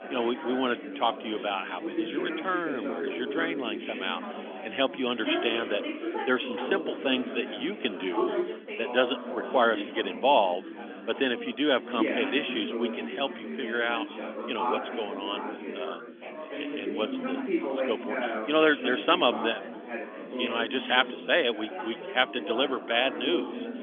you know, we, we wanna talk to you about how big is your return, where does your drain line come out and help you understand that there's some simple things that you can do that doesn't require us to get involved. But then if you do have complicated issues, we can help you figure out, you know, what's going on with uh and what's the scope or you know, there there's some of them that w- you know i just have to say it we we have to deliver bad news mm.